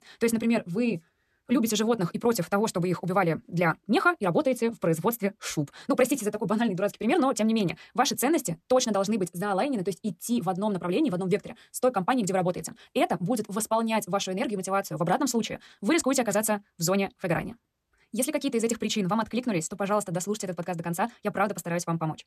То есть, например, вы любите животных и против того, чтобы их убивали для меха, и работаете в производстве шуб. Ну, простите за такой банальный дурацкий пример, но тем не менее. Ваши ценности Точно должны быть залайнены, то есть идти в одном направлении, в одном векторе с той компанией, где вы работаете. Это будет восполнять вашу энергию, мотивацию. В обратном случае вы рискуете оказаться в зоне фегорания. Если какие-то из этих причин вам откликнулись, то, пожалуйста, дослушайте этот подкаст до конца. Я правда постараюсь вам